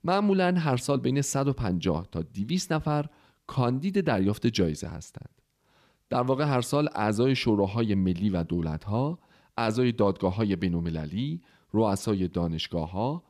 معمولا هر سال بین 150 تا 200 نفر کاندید دریافت جایزه هستند. در واقع هر سال اعضای شوراهای ملی و دولتها، اعضای دادگاه های بین رؤسای دانشگاه ها،